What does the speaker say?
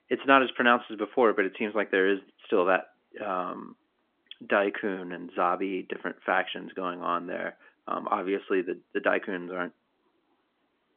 it's not as pronounced as before, but it seems like there is still that, um, daikun and zabi, different factions going on there. Um, obviously, the the daikuns aren't